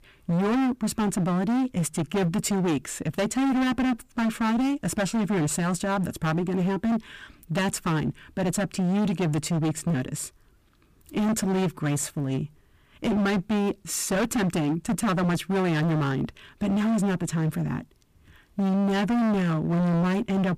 Your responsibility is to give the two weeks. If they tell you to wrap it up by Friday, especially if you're in a sales job, that's probably going to happen, that's fine. But it's up to you to give the two weeks' notice and to leave gracefully. It might be so tempting to tell them what's really on your mind, but now is not the time for that. You never know when you might end up